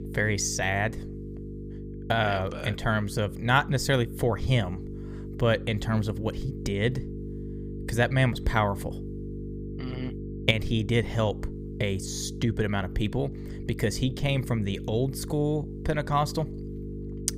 very sad, uh, yeah, in terms of not necessarily for him, but in terms of what he did. Because that man was powerful. Mm. And he did help a stupid amount of people because he came from the old school Pentecostal, uh,